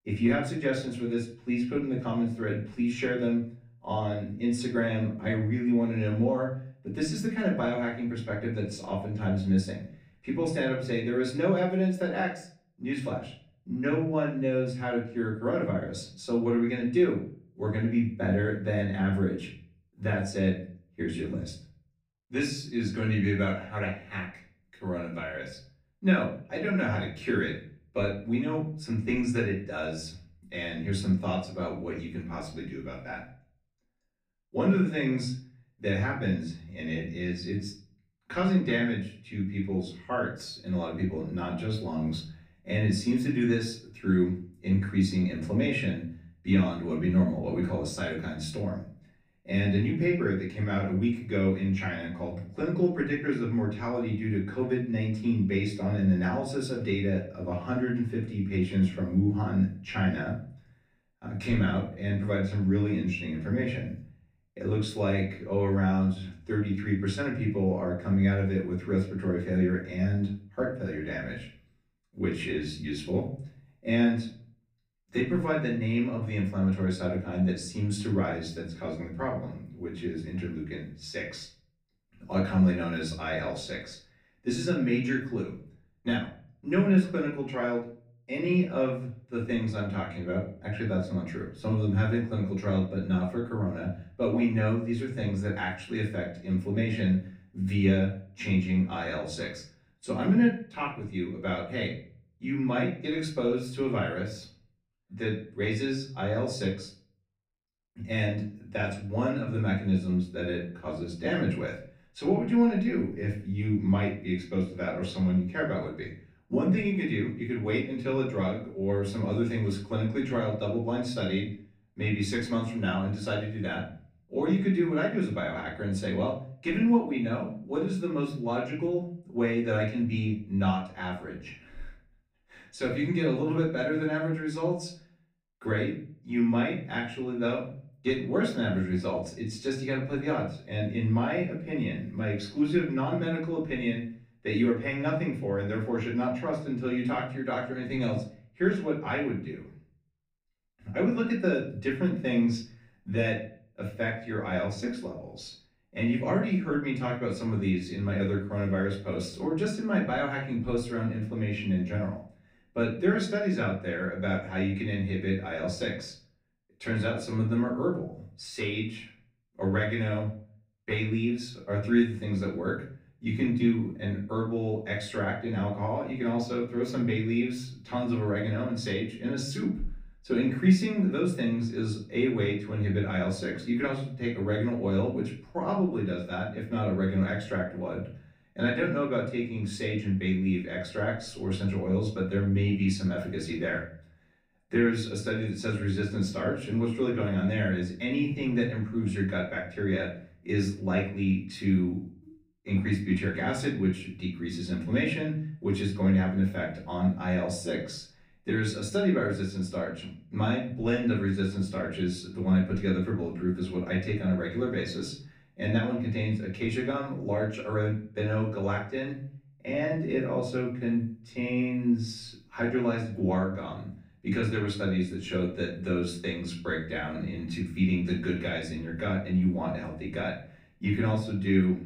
If you have suggestions for this, please put them in the comments thread. Please share them on Instagram. I really want to know more. But this is the kind of biohacking perspective that's oftentimes missing. People stand up and say, There is no evidence that X, newsflash, no one knows how to cure coronavirus. So what are we going to do? We're going to be better than average that said here's your list this is going to be about how to hack coronavirus no i don't know how to cure it but we know some things that it does and here's some thoughts about what you can possibly do about that one of the things that happens in it is it's causing damage to people's hearts in a lot of people not just lungs and it seems to do this through increasing inflammation beyond what would be normal what we call a cytokine storm and a new paper that came out a week ago in China called clinical predictors of mortality due to covid-19 based on an analysis of data of 150 patients from Wuhan China uh, came out and provided some really interesting information it looks like oh around 33% of people are coming out of it with respiratory failure and heart failure damage which is useful and they provide the name of the inflammatory cytokine that seems to rise that's causing the problem which is interleukin-6 commonly known as il-6 this is a major clue now known as clinical trial any of the things i'm talking about actually that's not true some of them have been clinical trial but not for corona but we know these are things that actually affect inflammation via changing il-6 so i'm going to talk with you about hey you might get exposed to a virus that raises IL 6, and that's one of the mechanisms that it causes damage with. So, what would you want to do if you might be exposed to that or someone you care about would be? One thing you could do you could wait until a drug or some other thing was clinically trialed, double blind studied, maybe six months from now, and decide to do that. Or you could do what I do as a biohacker and say, well, given what we know, what is the most logical way that I can be not average? So, if you can get a little bit better than average results, great. You might actually, though, get worse than average results. It's just you got to play the odds. And in my opinion, my exclusive non medical opinion that you are paying nothing for and therefore should not trust until you talk to your doctor or anything else, here's what I would do I would look at the different things that affect your IL 6 levels. And you've already heard me talk about some of these in my other coronavirus posts or just in my biohacking posts around inflammation in general. But there are studies out there about how you can inhibit IL 6. It turns out some of them are herbal. Sage, oregano, bay leaves are three of the things that work. You can do an herbal extract in alcohol. You can also throw some bay leaves, tons of oregano, and sage in a soup. So, increasing those things is a way to inhibit IL 6. You can also take oregano oil, which probably does that, if not oregano extract, would. And I don't know about taking sage and bay leaf extracts or essential oils, but there may be some efficacy there. There's a study that says resistant starch. And what's really going on there is anything that improves your gut bacteria is likely to increase butyric acid, which decreases inflammation, which is going to have an effect on IL-6. There's a study about resistant starch. My blend of resistant starches, the one I put together for Bulletproof, is what I take on a regular basis. And that one contains acacia gum, larch arabinogalactin, and it also contains hydrolyzed guar gum because there were studies that showed that those things break down into feeding the good guys in your gut and you want a healthy gut. You can also do